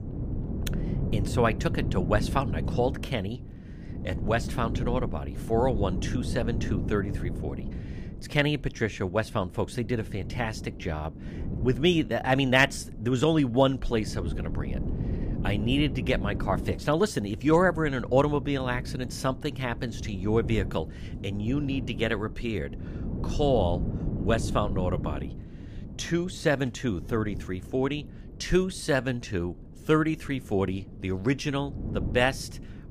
And so, I took it to West Fountain. I called Kenny at West Fountain Auto Body 401 272 3340. It's kenny and patricia west fountain folks they did a fantastic job with me i mean that's there was only one place i was going to bring it i needed to get my car fixed now listen if you're ever in an automobile accident something happens to your vehicle and you need to get it repaired call west fountain auto body 272 3340 272 3340 the original the best